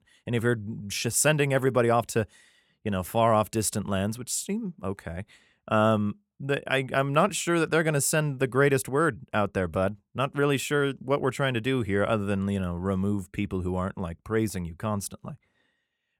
and if you're sending everybody off to you know far off distant lands, which seem okay, um, I, I'm not sure that they're gonna send the greatest word out there, bud. Not really sure what we're trying to do here other than you know remove people who aren't like praising you constantly.